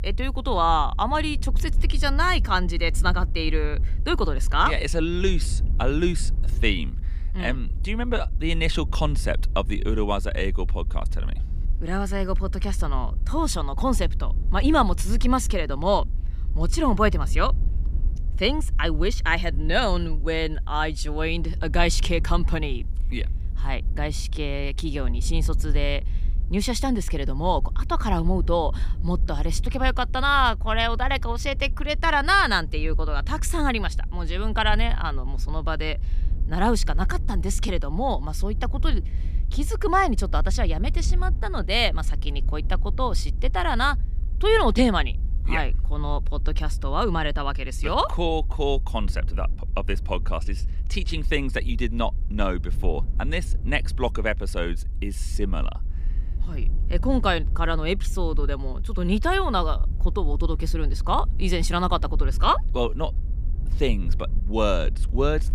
えということは、あまり直接的じゃない感じでつながっている、どういうことですか Yeah, it's a loose, a loose theme. a n、うん um, Do d you remember the initial concept of the Urawaaza 英語 podcast, tell me? Urawaaza 英語 podcast の当初のコンセプト、まあ今も続きますけれども、もちろん覚えてますよ。thanks i wish i had known when i joined a 外資系カンパニー。いや、はい、外資系企業に新卒で入社したんですけれども、後から思うともっとあれしとけばよかったな。これを誰か教えてくれたらななんていうことがたくさんありました。もう自分からね。あの、もうその場で習うしかなかったんですけれども、もまあ、そういったことで気づく前にちょっと私は辞めてしまったので、まあ、先にこういったことを知ってたらなというのをテーマに。Yeah. はいこのポッドキャストは生まれたわけですよ。はいえ。今回からのエピソードでもちょっと似たようなことをお届けするんですか以前知らなかったことですか学校